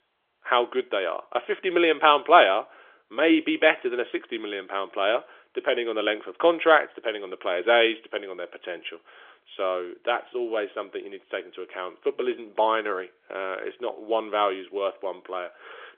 How good they are. A 50 million pound player may be better than a 60 million pound player, depending on the length of contract, depending on the player's age, depending on their potential. So that's always something you need to take into account. Football isn't binary. uh It's not one value is worth one player.